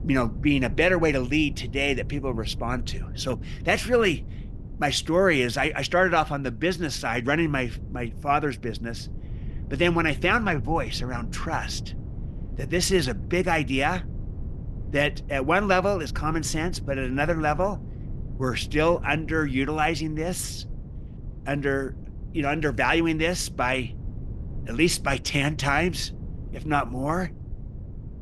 you know, being a better way to lead today that people respond to. So that's really my story is I, I started off on the business side, running my my father's business. But then when I found my voice around trust, that this is a big idea, that at one level is common sense, but at another level, we're still underutilizing this, under you know, undervaluing this by at least by 10 times, if not more.